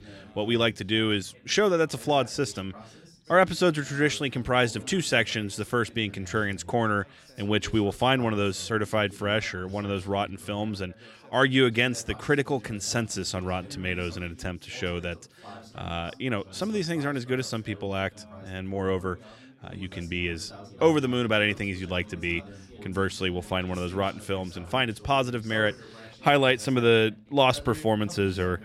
what we like to do is show that that's a flawed system our episodes are traditionally comprised of two sections the first being contrarian's corner in which we will find one of those certified fresh or one of those rotten films and argue against the critical consensus on rotten tomatoes in an attempt to show that uh, you know some of these things aren't as good as some people act and moreover uh, you can be as over the moon about anything as you'd like to be Conversely, we'll find one of those rotten films and find its positive merit, highlight some of the lost performances or